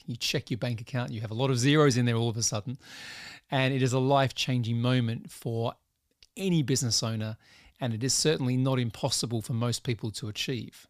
you check your bank account, you have a lot of zeros in there all of a sudden. And it is a life changing moment for any business owner. And it is certainly not impossible for most people to achieve.